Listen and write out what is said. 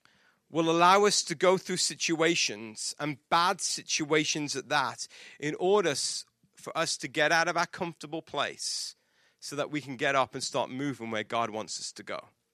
will allow us to go through situations and bad situations at that in order for us to get out of our comfortable place so that we can get up and start moving where God wants us to go.